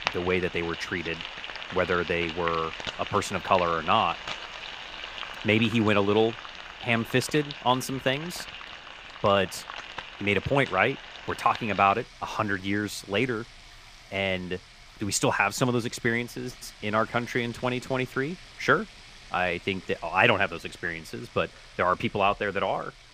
the way that they were treated, whether they were a person of color or not. Maybe he went a little ham fisted on some things, but he made a point, right? We're talking about it a hundred years later. And do we still have some of those experiences in our country in 2023 sure i think that oh, i don't have those experiences but there are people out there that are